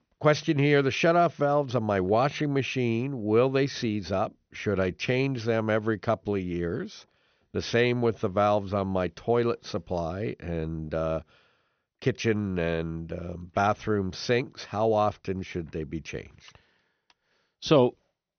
Question here. The shutoff valves on my washing machine, will they seize up? Should I change them every couple of years? The same with the valves on my toilet supply and uh, kitchen and uh, bathroom sinks. How often should they be changed? So,